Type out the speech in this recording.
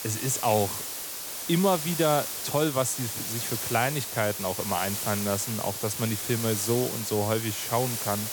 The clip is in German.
es ist auch immer wieder toll, was die f- sich für Kleinigkeiten auch immer einfallen lassen. Auch, dass man die Filme so und so häufig schauen kann.